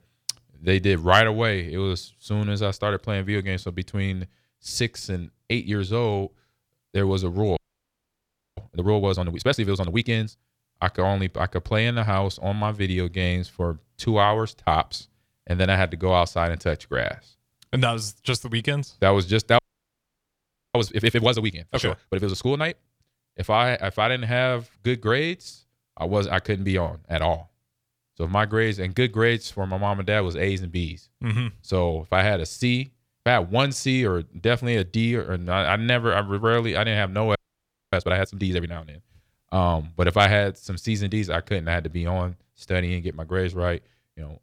they did right away. It was as soon as I started playing video games. So between six and eight years old, there was a rule. The rule was on the, especially if it was on the weekends, I could only, I could play in the house on my video games for two hours tops. And then I had to go outside and touch grass and that was just the weekends that was just that was if, if it was a weekend for okay. sure but if it was a school night if i if i didn't have good grades i was i couldn't be on at all so if my grades and good grades for my mom and dad was a's and b's mm-hmm. so if i had a c if i had one c or definitely a d or not, i never i rarely i didn't have no s but i had some d's every now and then Um, but if i had some c's and d's i couldn't i had to be on studying get my grades right you know,